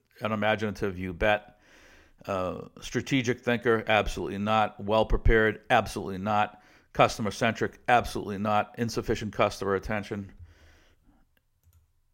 unimaginative. You bet. Uh, strategic thinker, absolutely not. Well prepared, absolutely not. Customer centric, absolutely not. Insufficient customer attention.